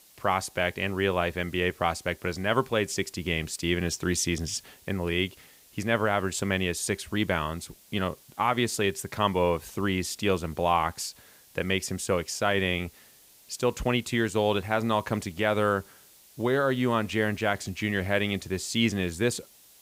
prospect and real-life NBA prospect, but has never played 60 games. Steve in his three seasons in the league, he's never averaged so many as six rebounds. You know, obviously, it's the combo of threes, steals, and blocks that makes him so exciting. Still 22 years old. It hasn't all come together. Where are you on Jaron Jackson Jr. heading into this season? Is this